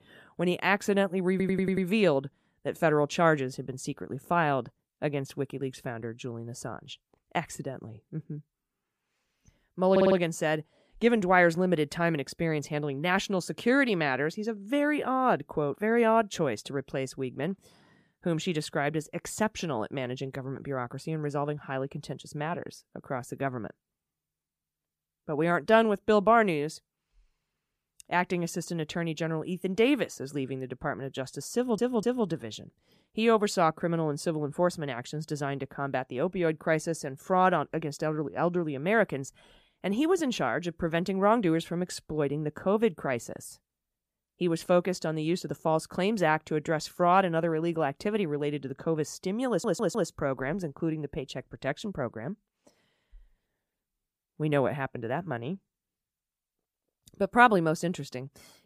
when he accidentally revealed that federal charges had been secretly filed against WikiLeaks founder Julian Assange. Accidentally. Mulligan said given Dwyer's limited time and experience handling national security matters, he's a very odd, quote, very odd choice to replace Wiegman. Whom she described as exceptional at managing government bureaucracy and resolving highly contentious matters across the government. But we aren't done with Bill Barnews. Acting Assistant Attorney General Ethan Davis is leaving the Department of Justice Civil Division. He oversaw criminal and civil enforcement actions designed to combat the opioid crisis and fraud on, against elderly, elderly Americans, and he was in charge of preventing wrongdoers from exploiting the COVID crisis. He was focused on the use of the False Claims Act to address fraud and other illegal activity related to the COVID stimulus programs, including the Paycheck Protection Program. We know what happened to that money. But probably most interesting